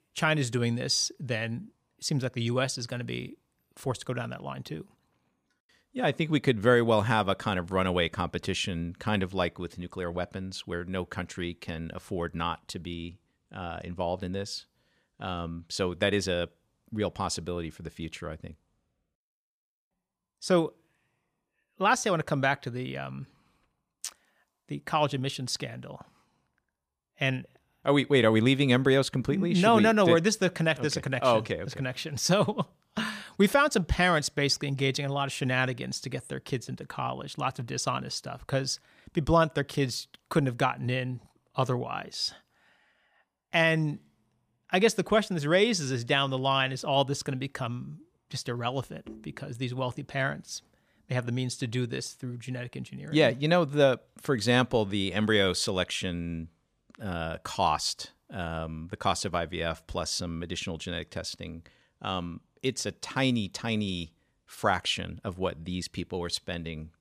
China's doing this, then it seems like the U.S. is going to be Forced to go down that line too. Yeah, I think we could very well have a kind of runaway competition, kind of like with nuclear weapons, where no country can afford not to be uh, involved in this. Um, so that is a real possibility for the future, I think. So lastly, I want to come back to the um, the college admission scandal, and. Oh wait! Are we leaving embryos completely? No, we, no! No! No! Di- this is the connect. Okay. This is connection. Oh, okay. okay. This connection. So, we found some parents basically engaging in a lot of shenanigans to get their kids into college. Lots of dishonest stuff. Because, be blunt, their kids couldn't have gotten in otherwise. And, I guess the question this raises is: down the line, is all this going to become just irrelevant because these wealthy parents may have the means to do this through genetic engineering? Yeah. You know the, for example, the embryo selection. Uh, cost, um, the cost of IVF plus some additional genetic testing, um, it's a tiny, tiny fraction of what these people were spending